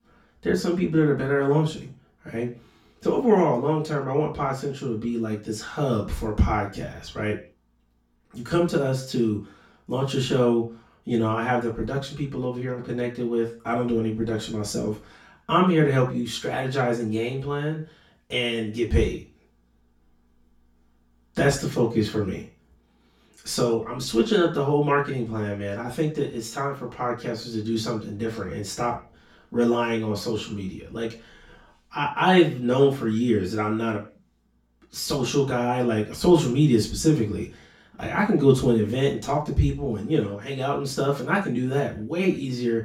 There are some people that are better at launching right so overall, long term, I want Pod Central to be like this hub for podcasts, right? You come to us to launch a show. You know, I have the production people over here I'm connected with. I don't do any production myself. I'm here to help you strategize and game plan and get paid. That's the focus for me. So I'm switching up the whole marketing plan, man. I think that it's time for podcasters to do something different and stop relying on social media. Like I've known for years that I'm not a social guy, like social media specifically. I can go to an event and talk to people and, you know, hang out and stuff. And I can do that way easier